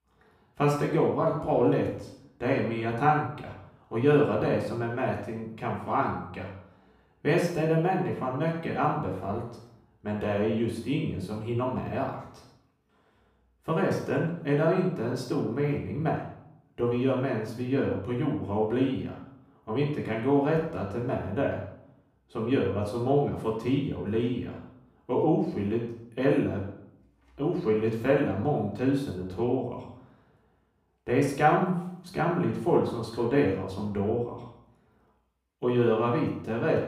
Fast det går allt bra och lätt. Det är med att tanka. Och göra det som med mäten kan få anka. Väst är det människan mycket anbefallt men det är just ingen som hinner med allt. Förresten är det inte en stor mening med då vi gör mens vi gör på jorda och blia om vi inte kan gå rätta till med det som gör att så många får tia och lia och oskyldigt, eller, oskyldigt fälla mångtusende tårar. Det är skam, skamligt folk som skroderar som dårar och göra vitt